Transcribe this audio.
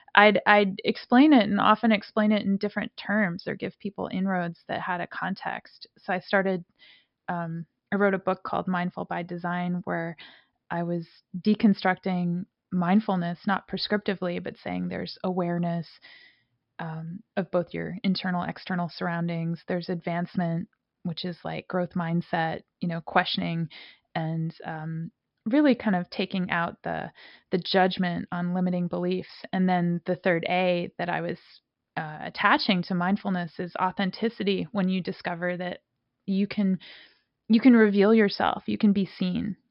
i'd, I'd explain it and often explain it in different terms or give people inroads that had a context so i started um, i wrote a book called mindful by design where i was deconstructing mindfulness not prescriptively but saying there's awareness um, of both your internal external surroundings there's advancement which is like growth mindset you know questioning and um, really kind of taking out the the judgment on limiting beliefs and then the third a that i was uh, attaching to mindfulness is authenticity when you discover that you can you can reveal yourself you can be seen